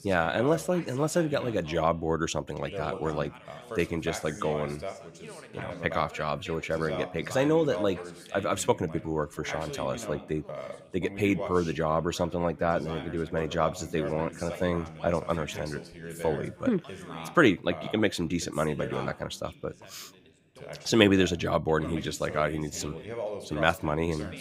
Yeah, unless like unless I've got like a job board or something like that, where like they can just like go and you know pick off jobs or whichever and get paid. Because I know that like I've I've spoken to people who work for Sean Tellus, like they they get paid per the job or something like that, and then they can do as many jobs as they want, kind of thing. I don't understand it fully, but hmm. it's pretty like you can make some decent money by doing that kind of stuff. But so maybe there's a job board, and he's just like, oh, he needs some some math money, and